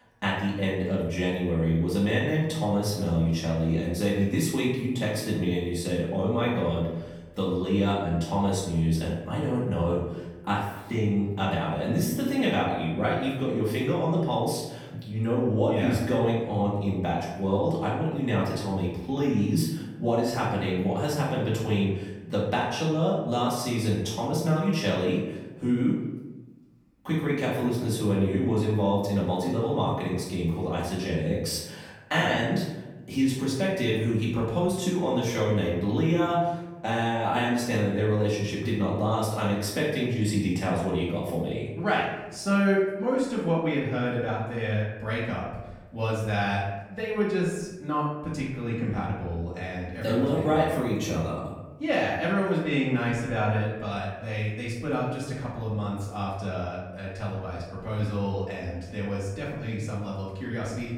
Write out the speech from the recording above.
at the end of January was a man named Thomas Malucelli. And Xavier, this week you texted me and you said, Oh my God. The Leah and Thomas news, and I don't know a thing about it. And this is the thing about you, right? You've got your finger on the pulse. You know what yeah. is going on in Batch World. I want you now to tell me, please, what is happening? What has happened between the Bachelor last season, Thomas Maluccelli, who, quick recap for listeners who are new, was involved in a multi-level marketing scheme called Isogenics, and right. his perspective, who he proposed to on the show, named Leah. Uh, i understand that their relationship did not last i'm expecting juicy details what do you got for me right so most of what we had heard about their breakup was that they were just not particularly compatible and everyone they was weren't being right great. for each other yeah everyone was being nice about it but they, they split up just a couple of months after a televised proposal and there was definitely some level of curiosity